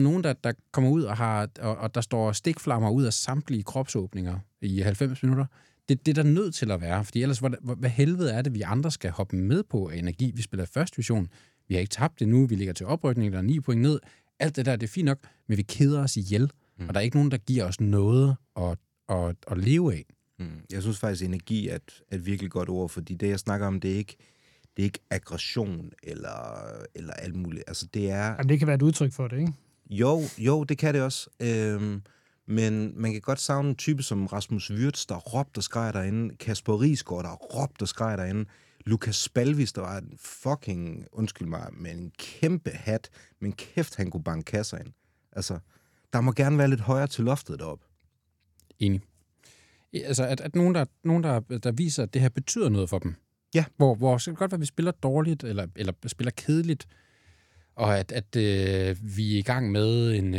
nogen, der, der kommer ud og, har, og, og der står stikflammer ud af samtlige kropsåbninger i 90 minutter. Det, det er der nødt til at være, fordi ellers, hvad helvede er det, vi andre skal hoppe med på af energi? Vi spiller første vision, vi har ikke tabt det nu, vi ligger til oprykning, der er ni point ned. Alt det der, det er fint nok, men vi keder os ihjel, mm. og der er ikke nogen, der giver os noget at, at, at leve af. Mm. Jeg synes faktisk, at energi er et virkelig godt ord, fordi det, jeg snakker om, det er ikke, det er ikke aggression eller, eller alt muligt. Altså, det er... Jamen, det kan være et udtryk for det, ikke? Jo, jo, det kan det også. Øhm... Men man kan godt savne en type som Rasmus Wyrts, der råbt og skreg derinde. Kasper Riesgaard, der råbt og skreg derinde. Lukas Spalvis, der var en fucking, undskyld mig, men en kæmpe hat. Men kæft, han kunne banke kasser ind. Altså, der må gerne være lidt højere til loftet deroppe. Enig. Altså, at, at nogen, der, nogen, der, der viser, at det her betyder noget for dem. Ja. Hvor, hvor det godt være, at vi spiller dårligt, eller, eller spiller kedeligt, og at, at øh, vi er i gang med en